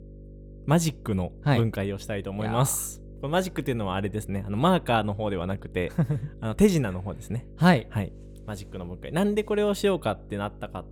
、マジックの分解をしたいと思います、はい、いマジックっていうのはあれですねあのマーカーの方ではなくて あの手品の方ですね、はいはい、マジックの分解なんでこれをしようかってなったか